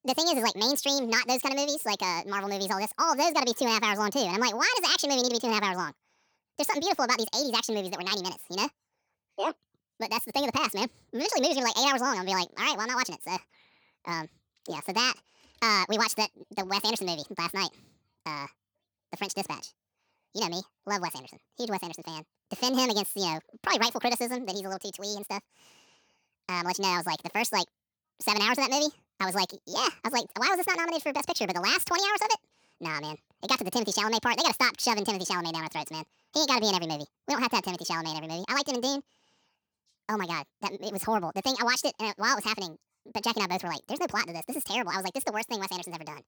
the thing is is like mainstream not those kind of movies like uh marvel movies all this all of those gotta be two and a half hours long too and i'm like why does the action movie need to be two and a half hours long there's something beautiful about these 80s action movies that were 90 minutes you know yeah but that's the thing of the past man Eventually movies gonna be like eight hours long. I'm gonna be like, all right, well I'm not watching it. So um yeah. yeah. So that uh we watched the the Wes Anderson movie last night. Uh The French dispatch. You know me. Love Wes Anderson. Huge Wes Anderson fan. Defend him against, you know, probably rightful criticism that he's a little too twee and stuff. Um I'll let you know I was like the first like Seven hours of that movie, I was like, Yeah, I was like, Why was this not nominated for Best Picture? But the last 20 hours of it, nah, man, it got to the Timothy Chalamet part. They got to stop shoving Timothy Chalamet down our throats, man. He ain't got to be in every movie. We don't have to have Timothy Chalamet in every movie. I liked him in Dune. Oh my god, that it was horrible. The thing I watched it and I, while it was happening. But Jackie and I both were like, there's no plot to this. This is terrible. I was like, this is the worst thing Wes Anderson's ever done.